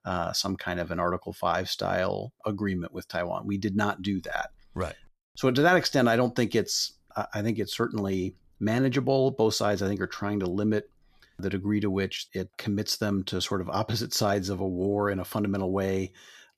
uh, some kind of an Article 5 style agreement with Taiwan. We did not do that. Right. So to that extent, I don't think it's, I think it's certainly manageable. Both sides, I think, are trying to limit the degree to which it commits them to sort of opposite sides of a war in a fundamental way